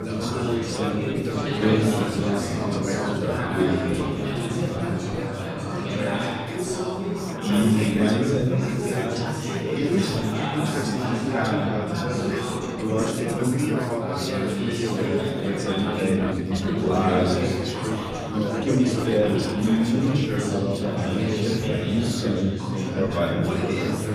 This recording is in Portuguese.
são, são extremamente difíceis para todos os líderes. Não é fácil fazer. E, mas é necessário e a gente precisa encarar isso. Eu acho que com transparência, com critérios muito claros, o que eu espero que muito rapidamente é para isso que a gente tem trabalhando, que a gente